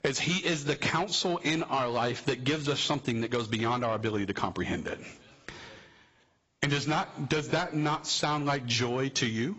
is he is the counsel in our life that gives us something that goes beyond our ability to comprehend it. And does, not, does that not sound like joy to you?